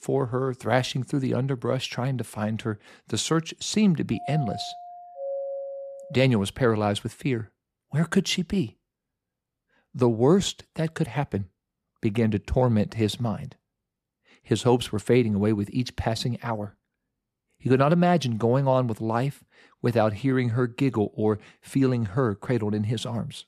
for her, thrashing through the underbrush trying to find her. The search seemed to be endless. Daniel was paralyzed with fear. Where could she be? The worst that could happen began to torment his mind. His hopes were fading away with each passing hour. He could not imagine going on with life without hearing her giggle or feeling her cradled in his arms.